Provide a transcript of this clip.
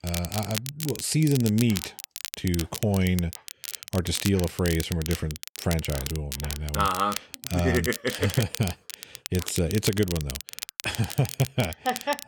season the meat to coin or to steal a phrase from a different franchise. We won't name that one. Uh Um, It's uh, it's a good one though.